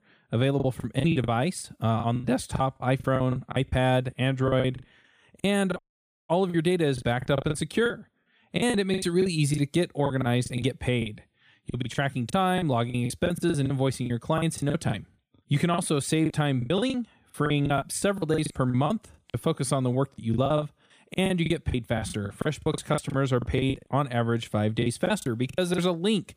available from any device uh, on the desktop, iPhone, iPad, Android, and all of your data is backed up and secure. And it makes it really easy to get organized and get paid. You'll be tracking time, logging expenses, and invoicing your clients in no time. You can also save time billing freeing up several days per month to focus on the work that you love and you get paid faster freshbooks customers are paid on average five days faster because there's a link